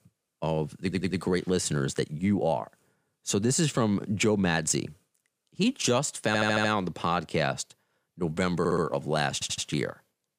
of the great listeners that you are. So this is from Joe Madzi. He just found the podcast November of last year.